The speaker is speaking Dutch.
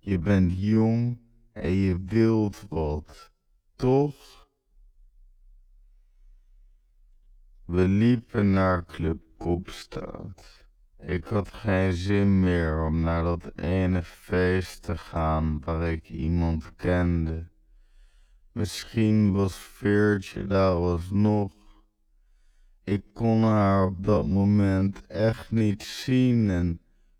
Je bent jong en je wilt wat, toch? We liepen naar Club Kopstoot. Ik had geen zin meer om naar dat ene feest te gaan waar ik iemand kende. Misschien was Veertje daar alsnog. Ik kon haar op dat moment echt niet zien en